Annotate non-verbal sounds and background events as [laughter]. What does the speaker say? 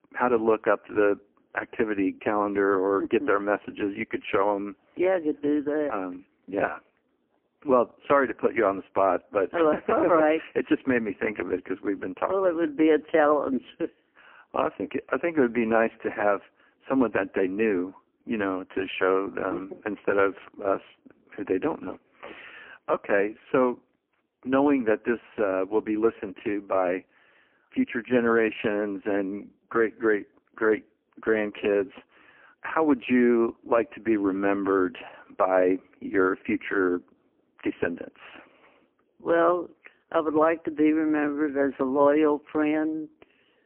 how to look up the Activity calendar or get their mm-hmm. messages, you could show them. Yeah, I could do that. Um, yeah. Well, sorry to put you on the spot, but oh, that's all right. [laughs] it just made me think of it because we've been talking. Well, it about would that. be a challenge. [laughs] well, I think, I think it would be nice to have someone that they knew, you know, to show them mm-hmm. instead of us who they don't know. Okay. So, knowing that this uh, will be listened to by future generations and great, great, great. Grandkids, how would you like to be remembered by your future descendants? Well, I would like to be remembered as a loyal friend,